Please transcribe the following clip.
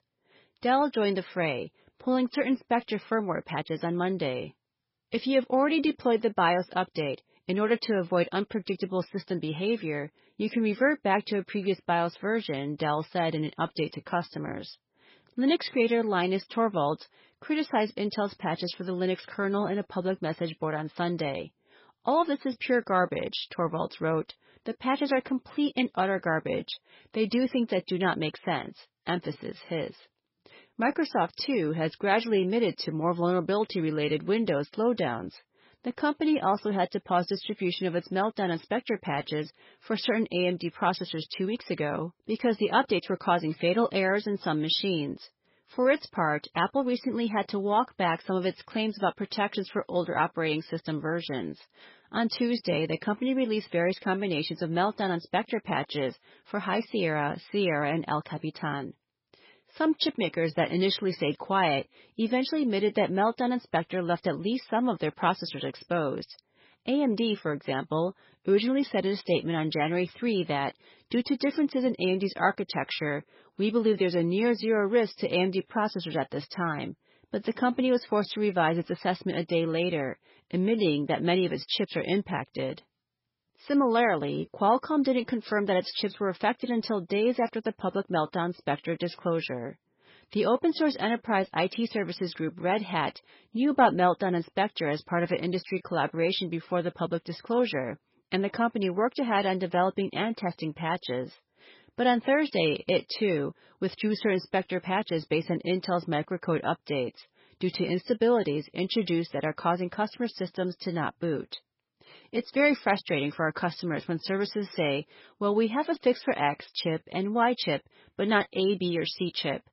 Dell joined the fray, pulling certain Spectre firmware patches on Monday. If you have already deployed the BIOS update in order to avoid unpredictable system behavior, you can revert back to a previous BIOS version, Dell said in an update to customers. Linux creator Linus Torvalds criticized Intel's patches for the Linux kernel in a public message board on Sunday. All of this is pure garbage, Torvalds wrote. The patches are complete and utter garbage. They do things that do not make sense. Emphasis his. Microsoft, too, has gradually admitted to more vulnerability related Windows slowdowns. The company also had to pause distribution of its Meltdown and Spectre patches for certain AMD processors 2 weeks ago because the updates were causing fatal errors in some machines. For its part, Apple recently had to walk back some of its claims about protections for older operating system versions. On Tuesday, the company released various combinations of Meltdown and Spectre patches for High Sierra, Sierra, and El Capitan. Some chipmakers that initially stayed quiet eventually admitted that Meltdown Inspector left at least some of their processors exposed. AMD, for example, originally said in a statement on January 3 that, due to differences in AMD's architecture, we believe there's a near zero risk to AMD processors at this time. But the company was forced to revise its assessment a day later, admitting that many of its chips are impacted. Similarly, Qualcomm didn't confirm that its chips were affected until days after the public meltdown Spectre disclosure. The open source enterprise IT services group Red Hat knew about Meltdown and Spectre as part of an industry collaboration before the public disclosure, and the company worked ahead on developing and testing patches. But on Thursday, it too withdrew certain Spectre patches based on Intel's microcode updates due to instabilities introduced that are causing customer systems to not boot. It's very frustrating for our customers when services say, Well, we have a fix for X chip and Y chip, but not A, B, or C chip,